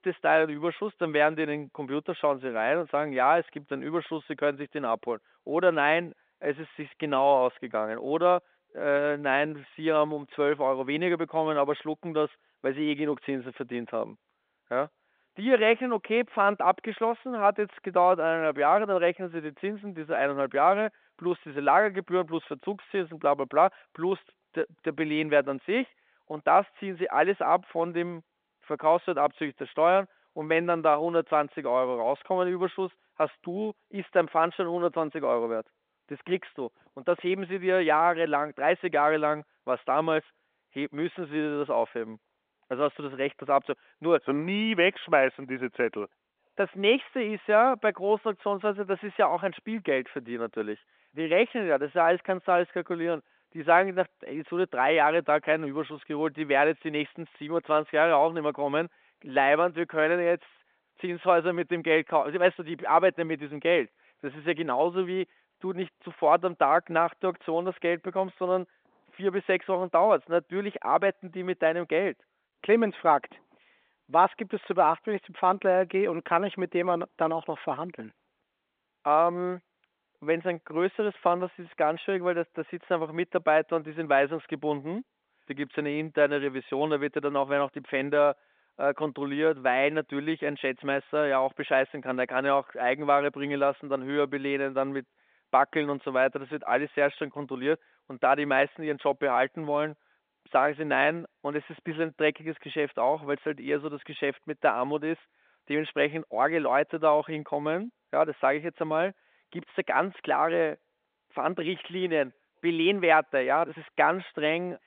es da einen Überschuss, dann werden die in den Computer, schauen sie rein und sagen, ja, es gibt einen Überschuss, sie können sich den abholen. Oder nein, es ist sich genauer ausgegangen. Oder Nein, sie haben um 12 Euro weniger bekommen, aber schlucken das, weil sie eh genug Zinsen verdient haben. Ja? Die rechnen, okay, Pfand abgeschlossen, hat jetzt gedauert eineinhalb Jahre, dann rechnen sie die Zinsen, diese eineinhalb Jahre, plus diese Lagergebühren, plus Verzugszinsen, bla bla bla, plus der, der Belehnwert an sich und das ziehen sie alles ab von dem Verkaufswert abzüglich der Steuern und wenn dann da 120 Euro rauskommen, Überschuss, hast du, ist dein Pfand schon 120 Euro wert. Das kriegst du. Und das heben sie dir jahrelang, 30 Jahre lang, was damals, he- müssen sie dir das aufheben. Also hast du das Recht, das abzu. Nur so also nie wegschmeißen diese Zettel. Das nächste ist ja bei Großaktionshäusern, das ist ja auch ein Spielgeld für die natürlich. Die rechnen ja, das ist ja alles, kannst du alles kalkulieren. Die sagen, nach, jetzt wurde drei Jahre da keinen Überschuss geholt, die werden jetzt die nächsten 27 Jahre auch nicht mehr kommen. und wir können jetzt Zinshäuser mit dem Geld kaufen. Also, weißt du, die arbeiten mit diesem Geld. Das ist ja genauso wie du nicht sofort am Tag nach der Auktion das Geld bekommst, sondern vier bis sechs Wochen dauert. Natürlich arbeiten die mit deinem Geld. Clemens fragt, was gibt es zu beachten, wenn ich zum Pfandler gehe? Und kann ich mit dem dann auch noch verhandeln? Ähm, wenn es ein größeres Pfand ist, ist es ganz schwierig, weil da, da sitzen einfach Mitarbeiter und die sind weisungsgebunden. Da gibt es eine interne Revision, da wird ja dann auch, wenn auch die Pfänder äh, kontrolliert, weil natürlich ein Schätzmeister ja auch bescheißen kann. Der kann ja auch Eigenware bringen lassen, dann höher belehnen, dann mit Backeln und so weiter, das wird alles sehr streng kontrolliert, und da die meisten ihren Job behalten wollen, sagen sie nein. Und es ist ein bisschen ein dreckiges Geschäft auch, weil es halt eher so das Geschäft mit der Armut ist. Dementsprechend, arge leute da auch hinkommen. Ja, das sage ich jetzt einmal. Gibt es da ganz klare Pfandrichtlinien, Belehnwerte? Ja, das ist ganz streng.